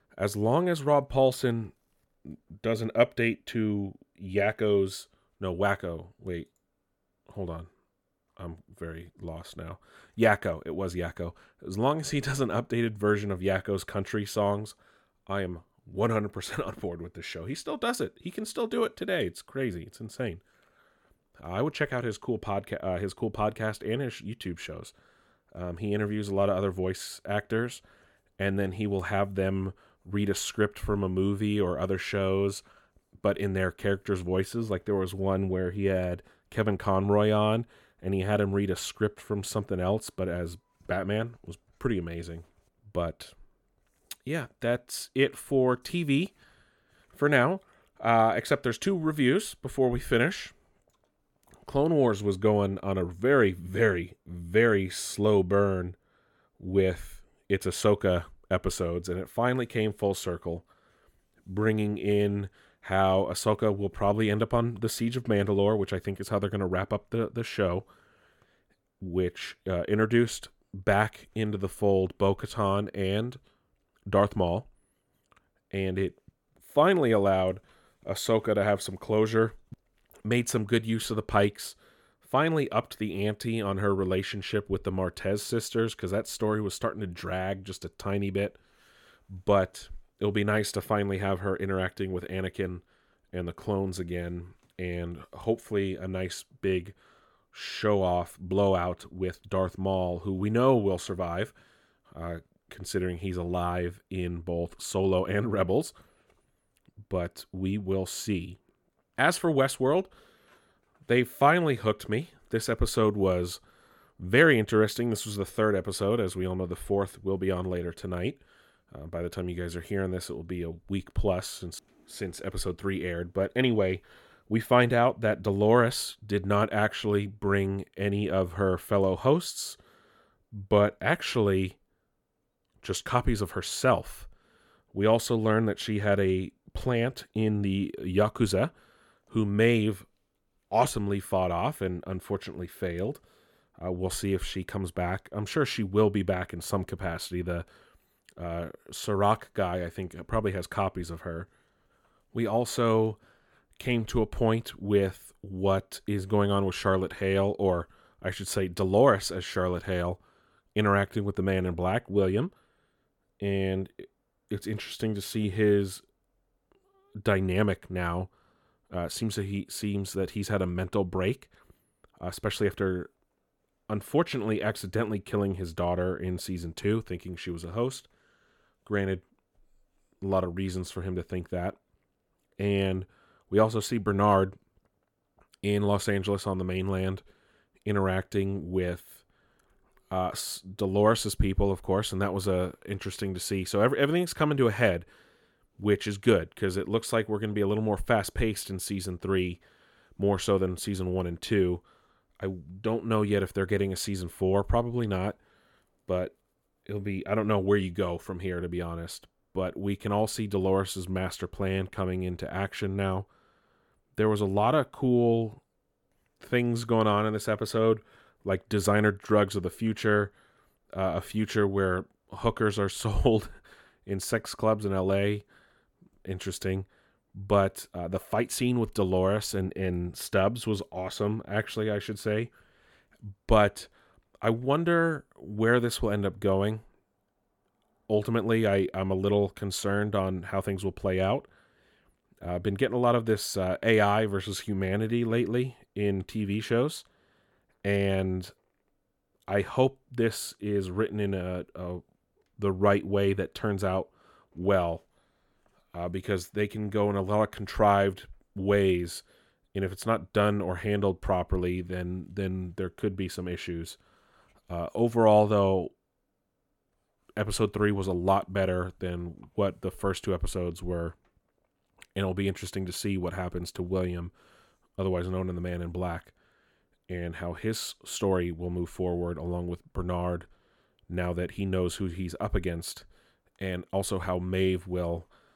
As long as Rob Paulson does an update to Yakko's. No, Wacko. Wait. Hold on. I'm very lost now, Yakko. it was Yakko. as long as he does an updated version of Yakko's country songs, I am one hundred percent on board with this show. He still does it. he can still do it today. It's crazy, it's insane. I would check out his cool podcast uh, his cool podcast and his YouTube shows. Um, he interviews a lot of other voice actors and then he will have them read a script from a movie or other shows, but in their characters' voices, like there was one where he had Kevin Conroy on. And he had him read a script from something else, but as Batman was pretty amazing. But yeah, that's it for TV for now. Uh, except there's two reviews before we finish. Clone Wars was going on a very, very, very slow burn with its Ahsoka episodes, and it finally came full circle, bringing in. How Ahsoka will probably end up on the Siege of Mandalore, which I think is how they're going to wrap up the, the show, which uh, introduced back into the fold Bo Katan and Darth Maul. And it finally allowed Ahsoka to have some closure, made some good use of the pikes, finally upped the ante on her relationship with the Martez sisters, because that story was starting to drag just a tiny bit. But. It'll be nice to finally have her interacting with Anakin and the clones again, and hopefully, a nice big show off blowout with Darth Maul, who we know will survive, uh, considering he's alive in both Solo and Rebels. But we will see. As for Westworld, they finally hooked me. This episode was very interesting. This was the third episode. As we all know, the fourth will be on later tonight. Uh, by the time you guys are hearing this, it will be a week plus since since episode three aired. But anyway, we find out that Dolores did not actually bring any of her fellow hosts, but actually just copies of herself. We also learn that she had a plant in the Yakuza, who Mave awesomely fought off and unfortunately failed. Uh, we'll see if she comes back. I'm sure she will be back in some capacity. The sorak uh, guy, I think probably has copies of her. We also came to a point with what is going on with Charlotte Hale, or I should say Dolores as Charlotte Hale, interacting with the Man in Black, William. And it's interesting to see his dynamic now. Uh, seems that he seems that he's had a mental break, especially after unfortunately accidentally killing his daughter in season two, thinking she was a host. Granted, a lot of reasons for him to think that. And we also see Bernard in Los Angeles on the mainland interacting with us, Dolores' people, of course. And that was uh, interesting to see. So every, everything's coming to a head, which is good because it looks like we're going to be a little more fast paced in season three, more so than season one and two. I don't know yet if they're getting a season four. Probably not. But. It'll be, I don't know where you go from here, to be honest, but we can all see Dolores' master plan coming into action now. There was a lot of cool things going on in this episode, like designer drugs of the future, uh, a future where hookers are sold in sex clubs in LA. Interesting. But uh, the fight scene with Dolores and, and Stubbs was awesome, actually, I should say. But. I wonder where this will end up going. Ultimately, I, I'm a little concerned on how things will play out. I've uh, been getting a lot of this uh, AI versus humanity lately in TV shows. and I hope this is written in a, a the right way that turns out well uh, because they can go in a lot of contrived ways. and if it's not done or handled properly, then then there could be some issues. Uh, overall, though, episode three was a lot better than what the first two episodes were, and it'll be interesting to see what happens to William, otherwise known as the Man in Black, and how his story will move forward along with Bernard. Now that he knows who he's up against, and also how Maeve will